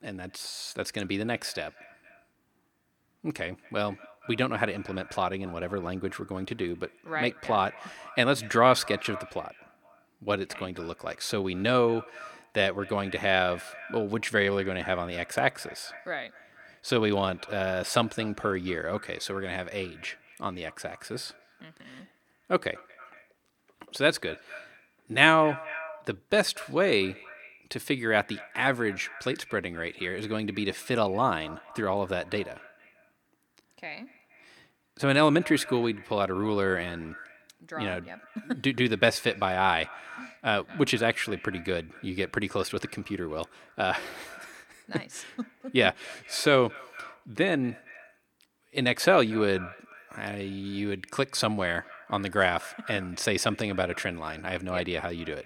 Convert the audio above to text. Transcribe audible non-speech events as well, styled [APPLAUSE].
and that's that's going to be the next step okay well we don't know how to implement plotting in whatever language we're going to do, but right, make plot yeah. and let's draw a sketch of the plot, what it's okay. going to look like. So we know that we're going to have, well, which variable are we going to have on the x axis? Right. So we want uh, something per year. Okay. So we're going to have age on the x axis. Mm-hmm. Okay. So that's good. Now, the best way to figure out the average plate spreading rate here is going to be to fit a line through all of that data. Okay. So, in elementary school, we'd pull out a ruler and Draw, you know, yep. [LAUGHS] do, do the best fit by eye, uh, [LAUGHS] which is actually pretty good. You get pretty close to what the computer will. Uh, [LAUGHS] nice. [LAUGHS] yeah. So, then in Excel, you would, uh, you would click somewhere on the graph [LAUGHS] and say something about a trend line. I have no yep. idea how you do